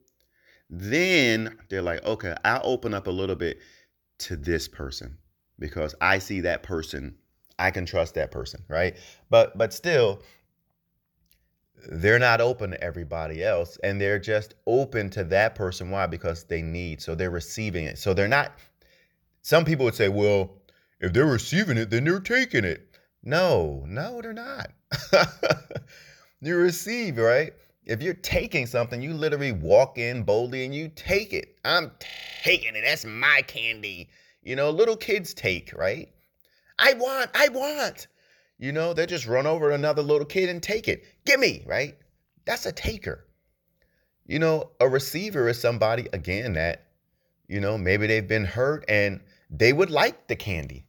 then they're like okay i open up a little bit to this person because i see that person i can trust that person right but but still they're not open to everybody else and they're just open to that person why because they need so they're receiving it so they're not some people would say well if they're receiving it then they're taking it no no they're not you receive right if you're taking something you literally walk in boldly and you take it i'm taking it that's my candy you know, little kids take, right? I want, I want. You know, they just run over to another little kid and take it. Give me, right? That's a taker. You know, a receiver is somebody again that, you know, maybe they've been hurt and they would like the candy,